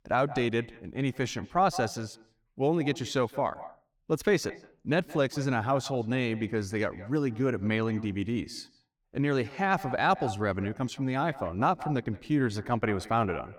at outdated and inefficient processes will only get you so far. Let's face it, Netflix isn't a household name because they got really good at mailing DVDs. And nearly half of Apple's revenue comes from the iPhone, not from the computers the company was founded on.